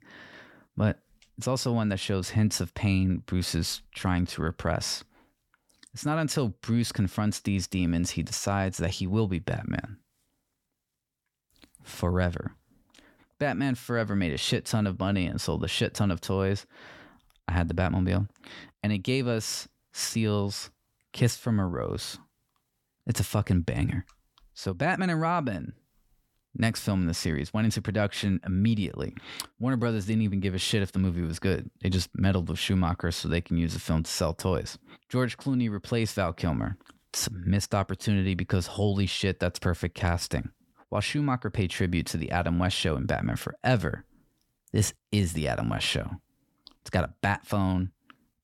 but it's also one that shows hints of pain bruce is trying to repress. it's not until bruce confronts these demons he decides that he will be batman. Forever. Batman Forever made a shit ton of money and sold a shit ton of toys. I had the Batmobile. And it gave us Seal's Kiss from a Rose. It's a fucking banger. So, Batman and Robin, next film in the series, went into production immediately. Warner Brothers didn't even give a shit if the movie was good. They just meddled with Schumacher so they can use the film to sell toys. George Clooney replaced Val Kilmer. It's a missed opportunity because holy shit, that's perfect casting. While Schumacher paid tribute to the Adam West show in Batman Forever, this is the Adam West show. It's got a bat phone.